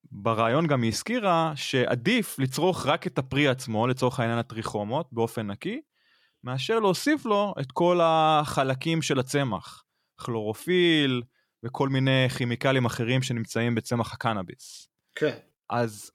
ברעיון גם היא הזכירה שעדיף לצרוך רק את הפרי עצמו, לצורך העניין הטריכומות, באופן נקי, מאשר להוסיף לו את כל החלקים של הצמח. כלורופיל וכל מיני כימיקלים אחרים שנמצאים בצמח הקנאביס. כן. אז